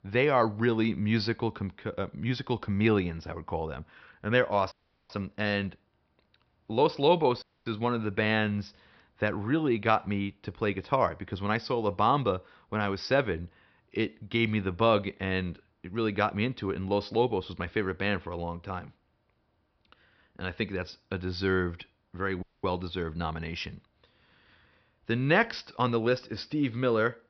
they are really musical, musical chameleons, i would call them. and they're awesome. and los lobos is one of the bands that really got me to play guitar because when i saw la bamba when i was seven, it gave me the bug, and it really got me into it. And Los Lobos was my favorite band for a long time, and I think that's a deserved, very well deserved nomination. The next on the list is Steve Miller.